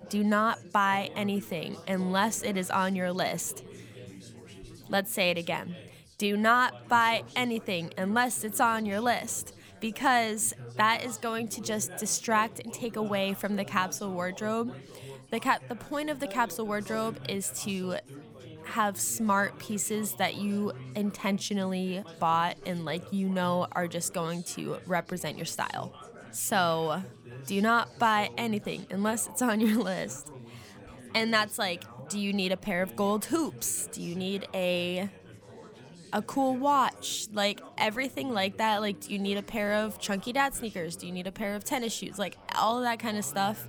do not buy anything unless it is on your list. Let's say it again do not buy anything unless it's on your list, because that is going to just distract and take away from the capsule wardrobe. The, cap- the point of the capsule wardrobe is to. Have smart pieces that you intentionally bought and like you know are just going to represent your style. So do not buy anything unless it's on your list. And that's like, do you need a pair of gold hoops? Do you need a a cool watch like everything like that like do you need a pair of chunky dad sneakers do you need a pair of tennis shoes like all of that kind of stuff